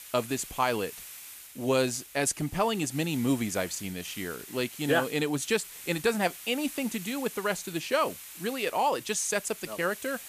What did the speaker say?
of this pilot was as compelling as many movies i've seen this year like you know yeah. and it was just and it doesn't have anything to do with the rest of the show really at all it just sets up the nope. character